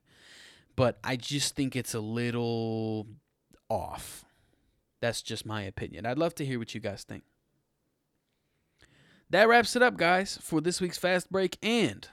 but I just think it's a little off. That's just my opinion. I'd love to hear what you guys think. That wraps it up, guys, for this week's fast break and